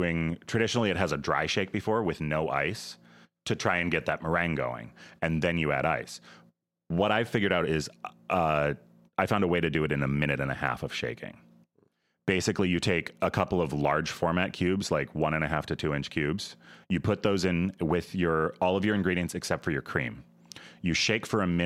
traditionally it has a dry shake before, with no ice, to try and get that meringue going, and then you add ice. What I've figured out is uh, I found a way to do it in a minute and a half of shaking. Basically, you take a couple of large format cubes, like one and a half to two inch cubes. You put those in with your, all of your ingredients except for your cream. You shake for a